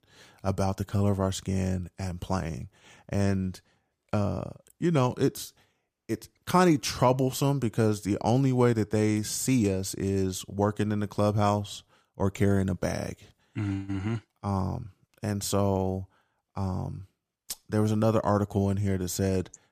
about the color of our skin and playing, and uh, you know it's it's kind of troublesome because the only way that they see us is working in the clubhouse or carrying a bag. Mm-hmm. Um, and so um, there was another article in here that said,